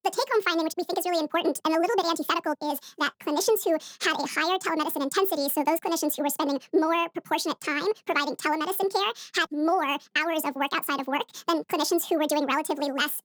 The take home finding, which we think is really important and a little bit antithetical, is that clinicians who had a higher telemedicine intensity, so those clinicians who were spending more proportionate time providing telemedicine care, had more hours of work outside of work than clinicians who were doing relatively less.